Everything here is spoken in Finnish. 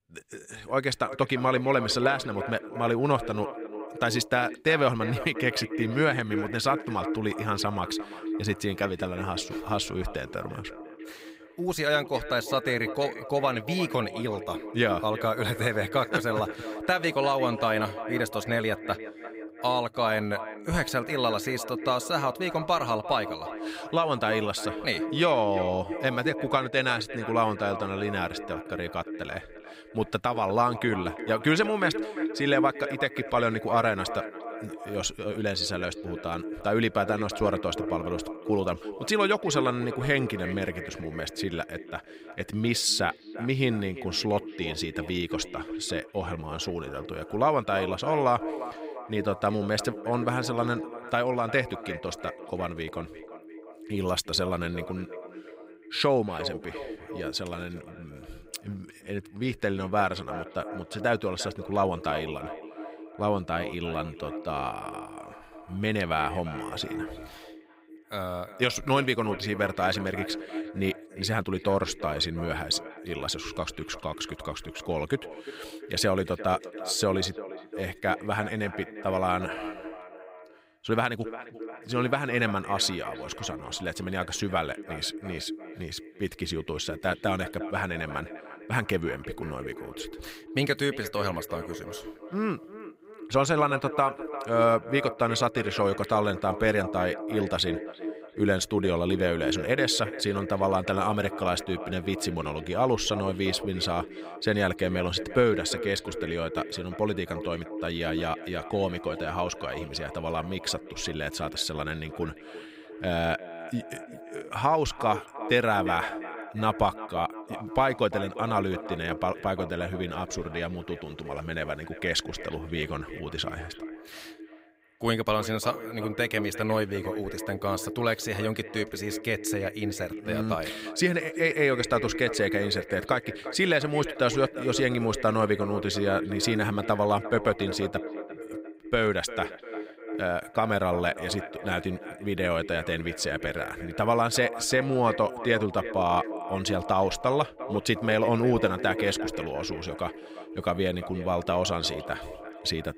oikeastaan, toki mä olin molemmissa läsnä, mutta me, mä olin unohtanut, tai siis tämä TV-ohjelman nimi keksittiin myöhemmin, mutta ne sattumalta tuli ihan samaksi. Ja sitten siinä kävi tällainen hassu, hassu yhteentörmäys uusi ajankohtaissateeri satiiri, ko- Kovan viikon ilta Jaa. alkaa Yle TV2. Tämän viikon lauantaina 15.4. alkaen yhdeksältä illalla. Siis tota, sä oot viikon parhaalla paikalla. Lauantai-illassa? Niin. Joo. En mä tiedä, kuka nyt enää sitten niinku lauantai-iltana kattelee. Mutta tavallaan kyllä. Ja kyllä se mun mielestä silleen vaikka itsekin paljon niinku areenasta jos yleensisällöistä puhutaan, tai ylipäätään noista suoratoista palveluista kulutaan, Mutta sillä on joku sellainen niin kuin henkinen merkitys mun mielestä sillä, että, et missä, mihin niin kuin slottiin siitä viikosta se ohjelma on suunniteltu. Ja kun lauantai illas ollaan, niin tota mun mielestä se on vähän sellainen, tai ollaan tehtykin tuosta kovan viikon illasta sellainen niin kuin showmaisempi ja sellainen, ei on väärä sana, mutta, mutta se täytyy olla sellaista niin lauantai-illan tota, menevää hommaa siinä. Ää, jos noin viikon uutisia vertaa esimerkiksi, niin, niin sehän tuli torstaisin myöhäisillassa, joskus 21.20, 21.30. Ja se oli, tota, se oli sit ehkä vähän enempi tavallaan, se oli vähän niinku, se oli vähän enemmän asiaa, voisiko sanoa, sillä että se meni aika syvälle niissä, niin niis pitkissä jutuissa. Tämä, on ehkä vähän enemmän, vähän kevyempi kuin noin viikon uutisit. Minkä tyyppisestä ohjelmasta on kysymys? Mm. Se on sellainen tota, viikoittainen satirishow, joka tallentaa perjantai-iltasin Ylen studiolla live-yleisön edessä. Siinä on tavallaan tällä amerikkalaistyyppinen vitsimonologi alussa, noin viisi vinsaa. Sen jälkeen meillä on sitten pöydässä keskustelijoita. Siinä on politiikan toimittajia ja, ja koomikoita ja hauskoja ihmisiä tavallaan miksattu sille, että saataisiin sellainen niin kuin, äh, hauska, terävä napakkaa, paikoitellen analyyttinen ja paikoitellen hyvin absurdia ja mututuntumalla menevä keskustelu viikon uutisaiheesta. Kuinka paljon siinä on niin tekemistä noin viikon uutisten kanssa? Tuleeko siihen jonkin tyyppisiä sketsejä, inserttejä? Mm, tai? Siihen ei, ei oikeastaan tule sketsejä eikä inserttejä. Kaikki, silleen se muistuttaa, jos, jos jengi muistaa noin viikon uutisia, niin siinähän mä tavallaan pöpötin siitä pöydästä äh, kameralle ja sitten näytin videoita ja tein vitsejä perään. Niin tavallaan se, se muoto tietyllä tapaa on siellä taustalla, mutta sitten meillä on uutena tämä keskusteluosuus, joka, joka vie niin valtaosan siitä, siitä